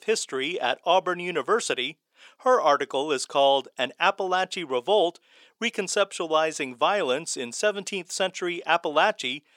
history at auburn university her article is called an appalachian revolt reconceptualizing violence in 17th century appalachia